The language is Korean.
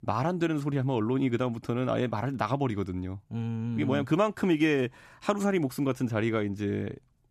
말안 되는 소리하면 언론이 그다음부터는 아예 말을 음. 나가버리거든요 음. 그게 뭐냐면 그만큼 이게 하루살이 목숨 같은 자리가 이제